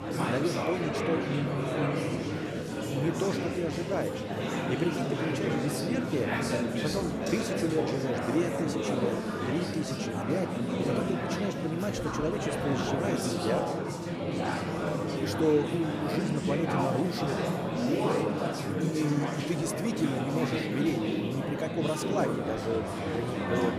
дает то, ничто, не, не, не то, что ты ожидаешь. И прикинь, ты получаешь бессмертие, и потом тысячу лет живешь, две тысячи лет, три тысячи, пять, и потом вдруг начинаешь понимать, что человечество изживает себя, что жизнь на планете нарушена, и, и ты действительно не можешь умереть ни при каком раскладе, даже при, при,